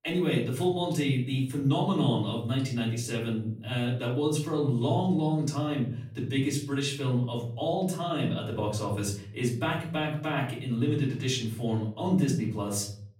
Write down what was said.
anyway, the full monte, the phenomenon of 1997, uh, that was for a long, long time the biggest British film of all time at the box office, is back, back, back in limited edition form on Disney Plus.